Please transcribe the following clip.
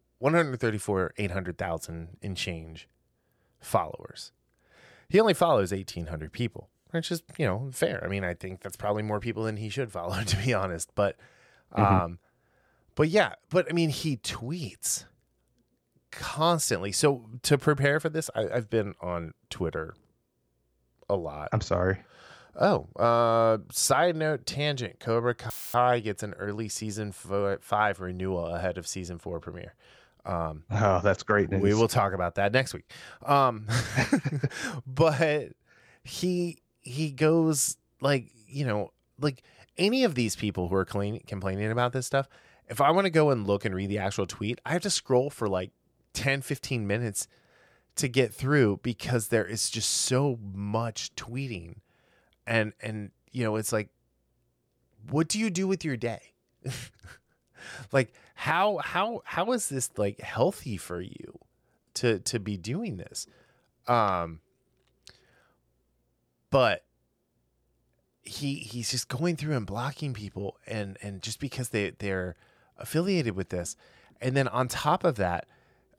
thousand in change followers he only follows 1800 people which is you know fair. I mean, I think that's probably more people than he should follow. To be honest, but, um, mm-hmm. but yeah, but I mean, he tweets constantly. So to prepare for this, I, I've been on Twitter a lot. I'm sorry. Oh, uh, side note, tangent. Cobra Kai gets an early season four, five renewal ahead of season four premiere. Um, oh, that's great. News. We will talk about that next week. Um, but he he goes like you know like any of these people who are complaining about this stuff if i want to go and look and read the actual tweet i have to scroll for like 10 15 minutes to get through because there is just so much tweeting and and you know it's like what do you do with your day like how how how is this like healthy for you to to be doing this um but he he's just going through and blocking people, and, and just because they are affiliated with this, and then on top of that,